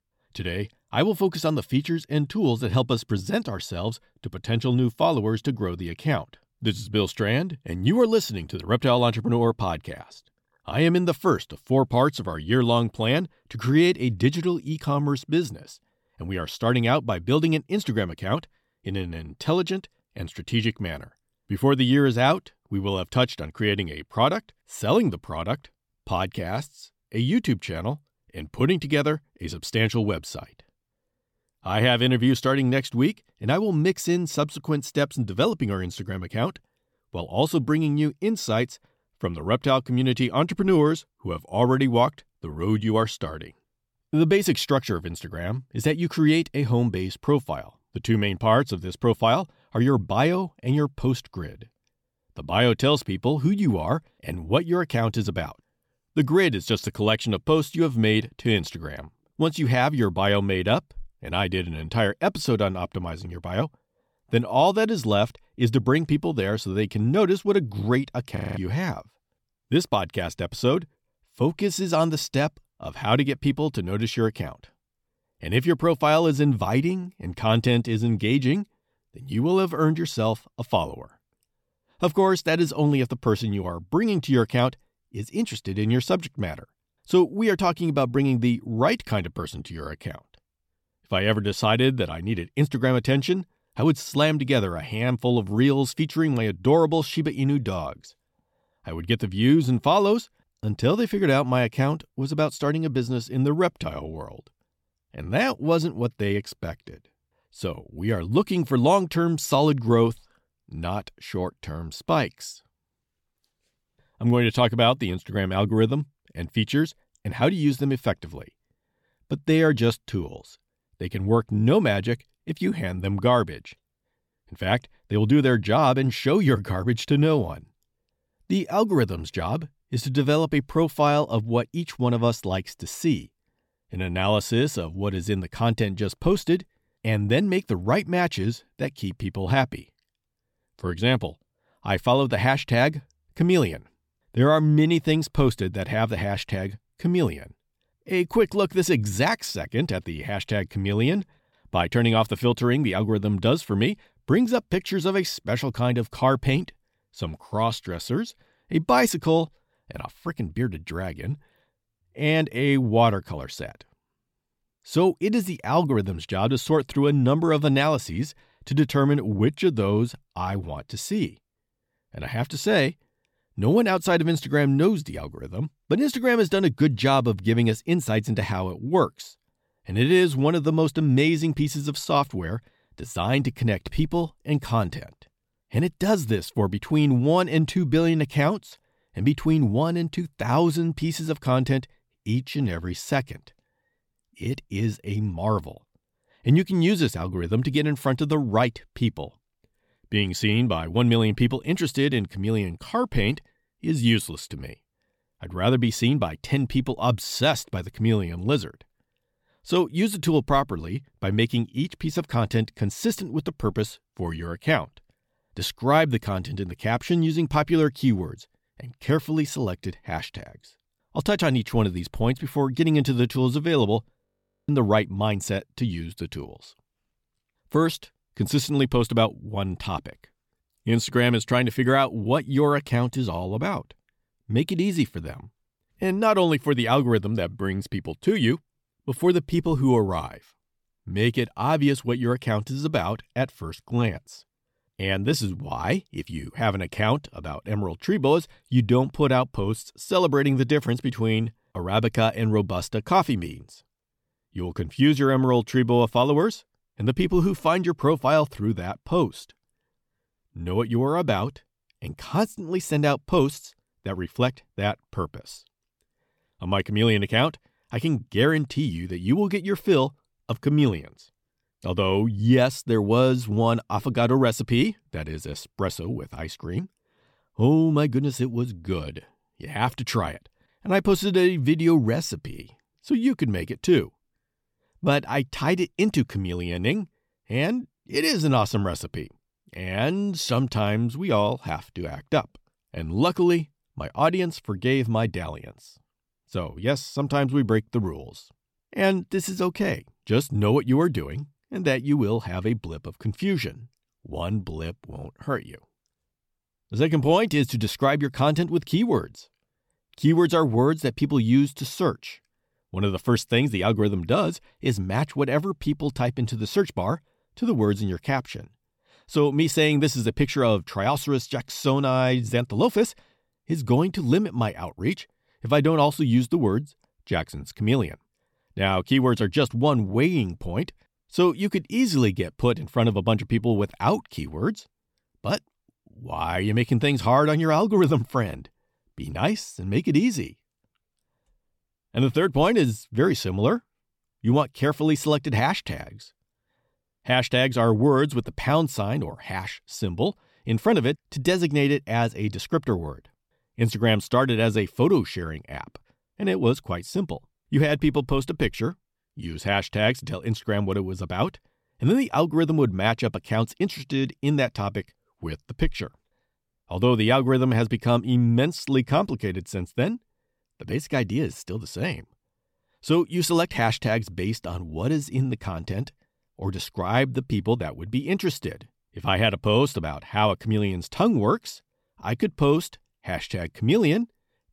Today, I will focus on the features and tools that help us present ourselves to potential new followers to grow the account. This is Bill Strand, and you are listening to the Reptile Entrepreneur Podcast. I am in the first of four parts of our year long plan to create a digital e commerce business, and we are starting out by building an Instagram account. In an intelligent and strategic manner. Before the year is out, we will have touched on creating a product, selling the product, podcasts, a YouTube channel, and putting together a substantial website. I have interviews starting next week, and I will mix in subsequent steps in developing our Instagram account while also bringing you insights from the reptile community entrepreneurs who have already walked the road you are starting. The basic structure of Instagram is that you create a home based profile. The two main parts of this profile are your bio and your post grid. The bio tells people who you are and what your account is about. The grid is just a collection of posts you have made to Instagram. Once you have your bio made up, and I did an entire episode on optimizing your bio, then all that is left is to bring people there so they can notice what a great account you have. This podcast episode focuses on the step of how to get people to notice your account. And if your profile is inviting and content is engaging, then you will have earned yourself a follower. Of course, that is only if the person you are bringing to your account is interested in your subject matter. So we are talking about bringing the right kind of person to your account. If I ever decided that I needed Instagram attention, I would slam together a handful of reels featuring my adorable Shiba Inu dogs. I would get the views and follows until they figured out my account was about starting a business in the reptile world. And that wasn't what they expected. So we are looking for long term solid growth, not short term spikes. I'm going to talk about the Instagram algorithm and features and how to use them effectively. But they are just tools. They can work no magic if you hand them garbage. In fact, they will do their job and show your garbage to no one. The algorithm's job is to develop a profile of what each one of us likes to see an analysis of what is in the content just posted, and then make the right matches that keep people happy. For example, I follow the hashtag chameleon. There are many things posted that have the hashtag chameleon. A quick look this exact second at the hashtag chameleon, by turning off the filtering the algorithm does for me, brings up pictures of a special kind of car paint, some cross-dressers, a bicycle, and a freaking bearded dragon. And a watercolor set. So it is the algorithm's job to sort through a number of analyses to determine which of those I want to see. And I have to say, no one outside of Instagram knows the algorithm, but Instagram has done a good job of giving us insights into how it works. And it is one of the most amazing pieces of software designed to connect people and content. And it does this for between 1 and 2 billion accounts and between 1 and 2,000 pieces of content. Each and every second. It is a marvel. And you can use this algorithm to get in front of the right people. Being seen by 1 million people interested in chameleon car paint is useless to me. I'd rather be seen by 10 people obsessed by the chameleon lizard. So use the tool properly by making each piece of content consistent with the purpose for your account. Describe the content in the caption using popular keywords and carefully selected hashtags. I'll touch on each one of these points before getting into the tools available in the right mindset to use the tools. First, consistently post about one topic. Instagram is trying to figure out what your account is all about. Make it easy for them, and not only for the algorithm that brings people to you, but for the people who arrive. Make it obvious what your account is about at first glance. And this is why if you have an account about Emerald Triboas, you don't put out posts celebrating the difference between Arabica and Robusta coffee beans. You will confuse your Emerald Tree boa followers and the people who find your profile through that post. Know what you are about and constantly send out posts that reflect that purpose. On my chameleon account, I can guarantee you that you will get your fill of chameleons. Although, yes, there was one affogato recipe that is, espresso with ice cream. Oh my goodness, it was good. You have to try it. And I posted a video recipe so you could make it too. But I tied it into chameleoning, and it is an awesome recipe. And sometimes we all have to act up. And luckily, my audience forgave my dalliance. So, yes, sometimes we break the rules. And this is okay. Just know what you are doing. And that you will have a blip of confusion. One blip won't hurt you. The second point is to describe your content with keywords. Keywords are words that people use to search. One of the first things the algorithm does is match whatever people type into the search bar to the words in your caption. So, me saying this is a picture of Trioceros Jacksoni xantholophus is going to limit my outreach if I don't also use the words Jackson's Chameleon. Now, keywords are just one weighing point. So, you could easily get put in front of a bunch of people without keywords. But why are you making things hard on your algorithm friend? Be nice and make it easy. And the third point is very similar. You want carefully selected hashtags. Hashtags are words with the pound sign or hash symbol in front of it to designate it as a descriptor word. Instagram started as a photo sharing app, and it was quite simple. You had people post a picture. Use hashtags to tell Instagram what it was about, and then the algorithm would match up accounts interested in that topic with the picture. Although the algorithm has become immensely complicated since then, the basic idea is still the same. So you select hashtags based on what is in the content or describe the people that would be interested. If I had a post about how a chameleon's tongue works, I could post hashtag chameleon